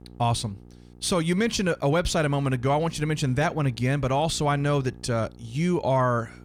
Awesome. So, you mentioned a website a moment ago. I want you to mention that one again, but also I know that uh, you are.